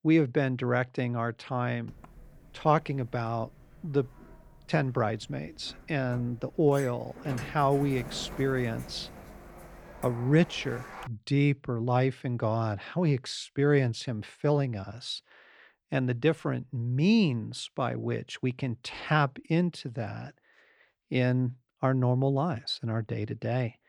we have been directing our time talking about the 10 bridesmaids and the oil and how we experience. A richer, deeper life in God, how we experience Him filling us, and the different means by which we can tap into that in our normal lives, in our day to day.